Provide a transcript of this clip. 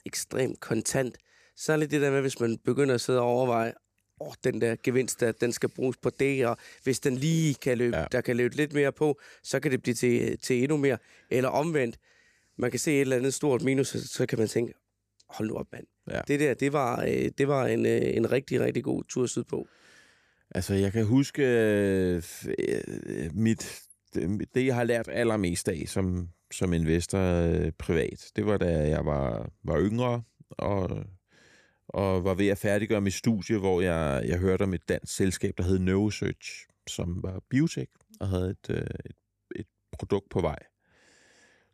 ekstremt kontant, så er det det der med, hvis man begynder at sidde og overveje, den der gevinst der, den skal bruges på det og hvis den lige kan løbe ja. der kan løbe lidt mere på så kan det blive til, til endnu mere eller omvendt man kan se et eller andet stort minus og så kan man tænke hold nu op mand. Ja. Det der det var det var en, en rigtig rigtig god tur på. Altså jeg kan huske øh, mit det jeg har lært allermest af som som investor øh, privat. Det var da jeg var var yngre og og var ved at færdiggøre mit studie, hvor jeg, jeg hørte om et dansk selskab, der hed Neurosearch, som var biotek og havde et, et, et, produkt på vej